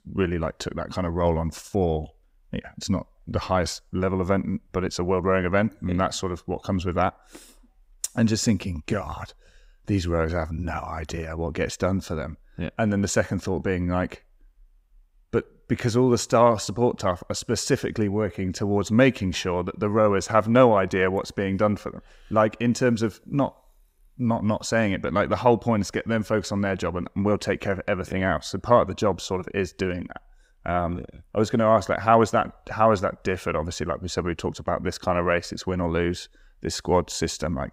really like took that kind of role on four. Yeah, it's not the highest level event, but it's a world rowing event. I mean, mm-hmm. that's sort of what comes with that. And just thinking, God, these rowers have no idea what gets done for them. Yeah. and then the second thought being like but because all the star support staff are specifically working towards making sure that the rowers have no idea what's being done for them like in terms of not not not saying it but like the whole point is get them focused on their job and, and we'll take care of everything yeah. else so part of the job sort of is doing that um, yeah. i was going to ask like how is that how has that different obviously like we said we talked about this kind of race it's win or lose this squad system